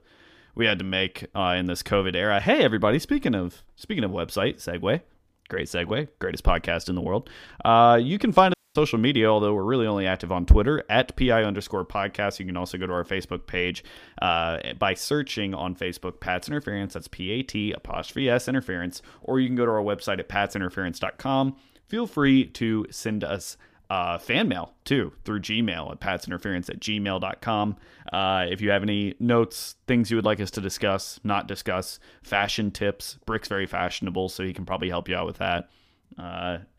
We had to make uh, in this COVID era. Hey, everybody, speaking of speaking of website, segue, great segue, greatest podcast in the world. Uh, you can find us social media, although we're really only active on Twitter, at PI underscore podcast. You can also go to our Facebook page uh, by searching on Facebook, Pat's Interference, that's P A T apostrophe S interference, or you can go to our website at pat'sinterference.com. Feel free to send us. Uh, fan mail too through Gmail at patsinterference at gmail.com. Uh, if you have any notes, things you would like us to discuss, not discuss, fashion tips, Brick's very fashionable, so he can probably help you out with that. Uh,